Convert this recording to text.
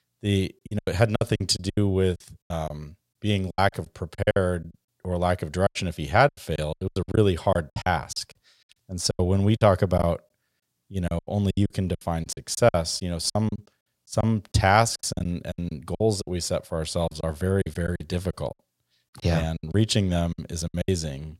the you know, it had nothing to do with um, being lack of prepared or lack of direction. If he had failed, it was a really hard task. And so when we talk about, you know, only you can define success. You know, some some tasks and and goals that we set for ourselves are very very difficult. Yeah. And reaching them is amazing.